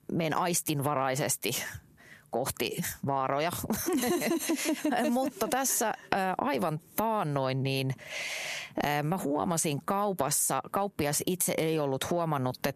menen aistinvaraisesti kohti vaaroja. mutta tässä ä, aivan taannoin niin. Mä huomasin kaupassa, kauppias itse ei ollut huomannut,